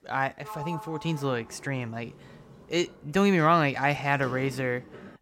I if I think fourteen's a little extreme. Like, it don't get me wrong. Like, I had a razor